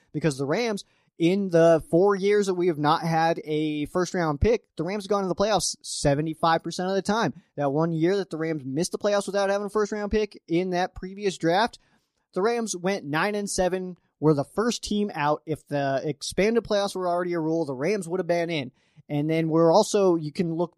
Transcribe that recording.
because the Rams. In the four years that we have not had a first-round pick, the Rams have gone to the playoffs seventy-five percent of the time. That one year that the Rams missed the playoffs without having a first-round pick in that previous draft, the Rams went nine and seven. Were the first team out if the expanded playoffs were already a rule, the Rams would have been in. And then we're also you can look,